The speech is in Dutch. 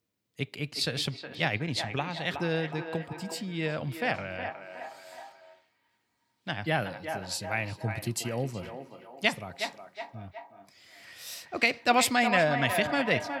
Ik, ik, ze, ze, ja, ik weet niet, ze blazen echt de, de competitie uh, omver. Uh, nou ja, ja er is weinig competitie over ja. straks. Ja. Oké, okay, dat was mijn, uh, mijn Figma-update.